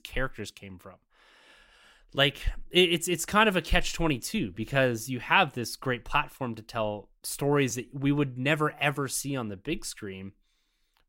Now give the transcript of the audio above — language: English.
characters came from. Like it's it's kind of a catch twenty two because you have this great platform to tell stories that we would never ever see on the big screen,